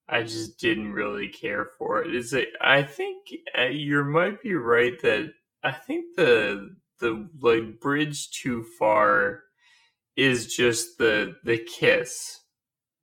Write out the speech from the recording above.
I just didn't really care for it. It's like I think you might be right that I think the the like bridge too far is just the the kiss.